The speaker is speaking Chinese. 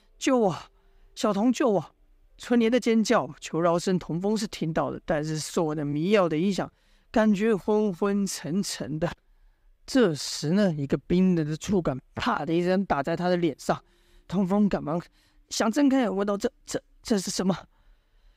，救我！”小童救我、啊！春年的尖叫、求饶声，童风是听到的，但是受我的迷药的影响，感觉昏昏沉沉的。这时呢，一个冰冷的触感，啪的一声打在他的脸上。童风赶忙想睁开眼，问道：“这、这、这是什么